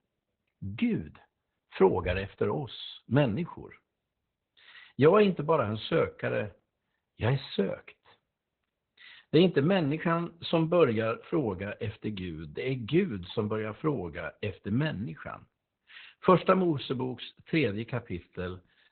Gud frågar efter oss människor. Jag är inte bara en sökare, jag är sökt. Det är inte människan som börjar fråga efter Gud. Det är Gud som börjar fråga efter människan. Första moseboks tredje kapitel